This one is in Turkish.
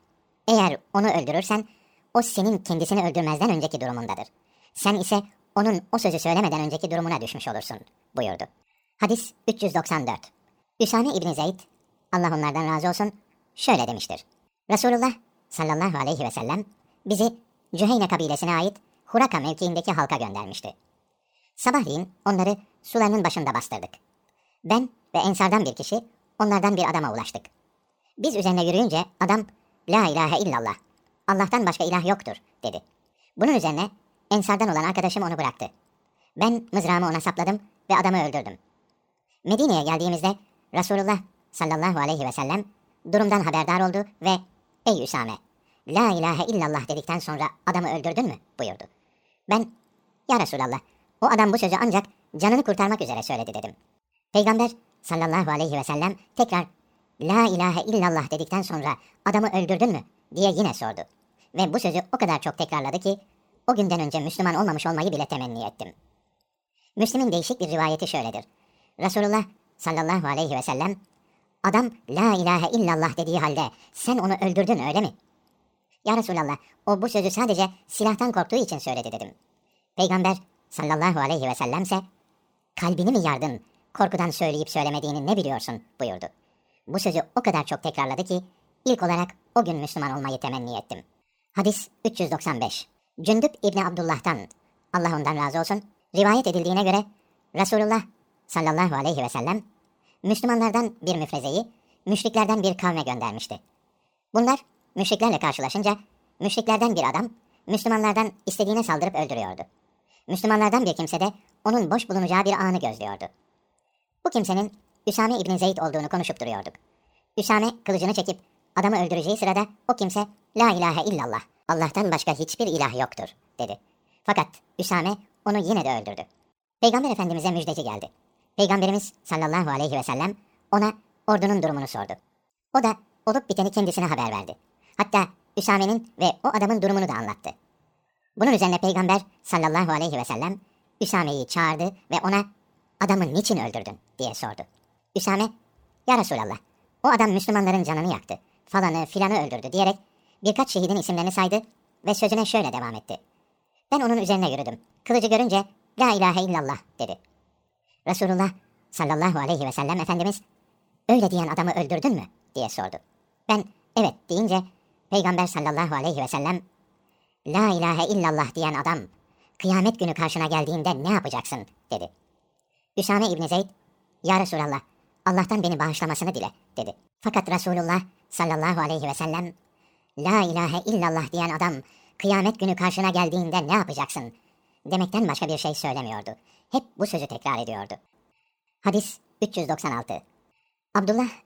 eğer onu öldürürsen o senin kendisini öldürmezden önceki durumundadır sen ise onun o sözü söylemeden önceki durumuna düşmüş olursun buyurdu Hadis 394 Üsame İbn Zeyd Allah onlardan razı olsun şöyle demiştir Rasulullah sallallahu aleyhi ve sellem bizi Cüheyne kabilesine ait Huraka mevkiindeki halka göndermişti. Sabahleyin onları sularının başında bastırdık. Ben ve ensardan bir kişi onlardan bir adama ulaştık. Biz üzerine yürüyünce adam La ilahe illallah Allah'tan başka ilah yoktur dedi. Bunun üzerine ensardan olan arkadaşım onu bıraktı. Ben mızrağımı ona sapladım ve adamı öldürdüm. Medine'ye geldiğimizde Rasulullah sallallahu aleyhi ve sellem durumdan haberdar oldu ve ey Üsame, la ilahe illallah dedikten sonra adamı öldürdün mü? buyurdu. Ben ya Rasulallah. O adam bu sözü ancak canını kurtarmak üzere söyledi dedim. Peygamber sallallahu aleyhi ve sellem tekrar "La ilahe illallah" dedikten sonra adamı öldürdün mü? diye yine sordu. Ve bu sözü o kadar çok tekrarladı ki o günden önce Müslüman olmamış olmayı bile temenni ettim. Müslimin değişik bir rivayeti şöyledir. Resulullah sallallahu aleyhi ve sellem adam la ilahe illallah dediği halde sen onu öldürdün öyle mi? Ya Rasulallah o bu sözü sadece silahtan korktuğu için söyledi dedim. Peygamber sallallahu aleyhi ve sellemse kalbini mi yardın? Korkudan söyleyip söylemediğini ne biliyorsun? buyurdu bu sözü o kadar çok tekrarladı ki, ilk olarak o gün Müslüman olmayı temenni ettim. Hadis 395 Cündüb İbni Abdullah'tan, Allah ondan razı olsun, rivayet edildiğine göre, Rasulullah sallallahu aleyhi ve sellem, Müslümanlardan bir müfrezeyi, müşriklerden bir kavme göndermişti. Bunlar, Müşriklerle karşılaşınca müşriklerden bir adam Müslümanlardan istediğine saldırıp öldürüyordu. Müslümanlardan bir kimse de onun boş bulunacağı bir anı gözlüyordu. Bu kimsenin Üsame İbn Zeyd olduğunu konuşup duruyorduk. Üsame kılıcını çekip adamı öldüreceği sırada o kimse La ilâhe illallah" Allah'tan başka hiçbir ilah yoktur dedi. Fakat Üsame onu yine de öldürdü. Peygamber Efendimize müjdeci geldi. Peygamberimiz sallallahu aleyhi ve sellem ona ordunun durumunu sordu. O da olup biteni kendisine haber verdi. Hatta Üsame'nin ve o adamın durumunu da anlattı. Bunun üzerine peygamber sallallahu aleyhi ve sellem Üsame'yi çağırdı ve ona "Adamı niçin öldürdün?" diye sordu. Üsame "Ya Resulallah, o adam Müslümanların canını yaktı, falanı filanı öldürdü." diyerek birkaç şehidin isimlerini saydı ve sözüne şöyle devam etti: "Ben onun üzerine yürüdüm. Kılıcı görünce "La ilahe illallah." dedi. Resulullah sallallahu aleyhi ve sellem Efendimiz, öyle diyen adamı öldürdün mü? diye sordu. Ben, evet deyince, Peygamber sallallahu aleyhi ve sellem, La ilahe illallah diyen adam, kıyamet günü karşına geldiğinde ne yapacaksın? dedi. Üsame İbni Zeyd, Ya Resulallah, Allah'tan beni bağışlamasını dile, dedi. Fakat Rasulullah sallallahu aleyhi ve sellem, La ilahe illallah diyen adam, kıyamet günü karşına geldiğinde ne yapacaksın? Demekten başka bir şey söylemiyordu. Hep bu sözü tekrar ediyordu. Hadis 396 Abdullah